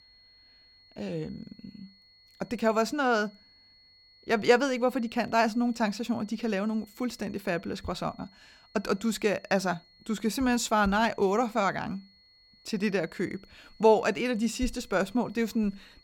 Øhm, og det kan jo være sådan noget... Jeg, jeg ved ikke, hvorfor de kan. Der er sådan nogle tankstationer, de kan lave nogle fuldstændig fabulous croissanter. Og, og du, skal, altså, du skal simpelthen svare nej 48 gange til det der køb. Hvor at et af de sidste spørgsmål, det er jo sådan,